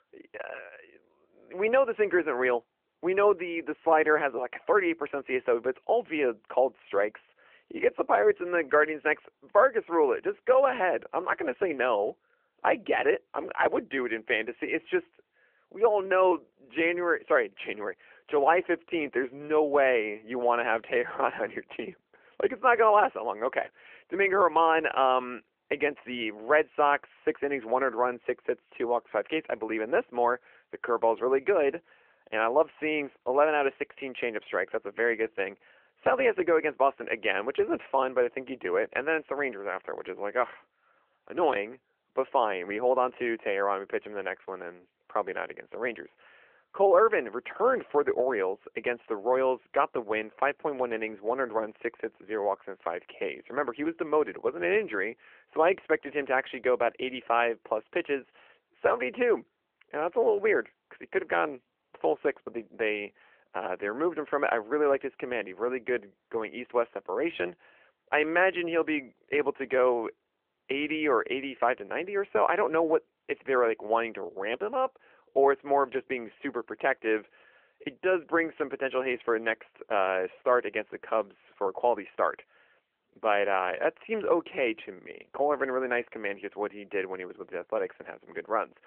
we know the sinker isn't real. We know the the slider has like a 38% CSW, but it's all via called strikes. He gets the Pirates and the Guardians next. Vargas rule it. Just go ahead. I'm not going to say no. I get it. I'm, I would do it in fantasy. It's just. We all know January, sorry, January, July 15th, there's no way you want to have Tehran on your team. Like, it's not going to last that long. Okay. Domingo Roman um, against the Red Sox, six innings, one earned run, six hits, two walks, five gates. I believe in this more. The curveball is really good. And I love seeing 11 out of 16 changeup strikes. That's a very good thing. Sally has to go against Boston again, which isn't fun, but I think you do it. And then it's the Rangers after, which is like, ugh, annoying, but fine, we hold on to Tehran. We pitch him the next one, and probably not against the Rangers. Cole Irvin returned for the Orioles against the Royals. Got the win, five point one innings, one earned run, six hits, zero walks, and five Ks. Remember, he was demoted; It wasn't an injury. So I expected him to actually go about eighty-five plus pitches, seventy-two, and that's a little weird because he could have gone full six, but they they uh, they removed him from it. I really liked his command; he really good going east-west separation. I imagine he'll be able to go eighty or eighty five to ninety or so. I don't know what if they're like wanting to ramp him up or it's more of just being super protective. It does bring some potential haze for a next uh, start against the Cubs for a quality start. But uh, that seems okay to me. Cole Irvin, really nice command here's what he did when he was with the Athletics and had some good runs.